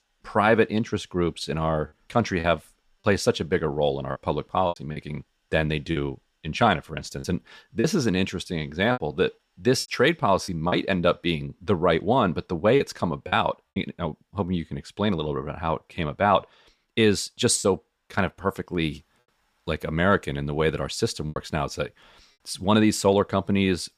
private interest groups in our country have played such a bigger role in our public policy making than they do in China, for instance. And this is an interesting example that this trade policy might end up being the right one, but the way it's come about, you know, I'm hoping you can explain a little bit about how it came about, is just so kind of perfectly like American in the way that our system works now it's like one of these solar companies